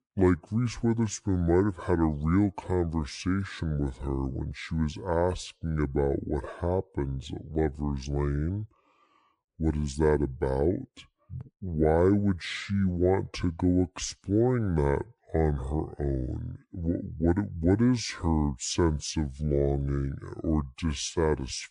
like reese witherspoon might have had a real conversation with her when she was asking about what happens at lovers lane what is that about why would she want to go exploring that on her own what what, what is her sense of longing or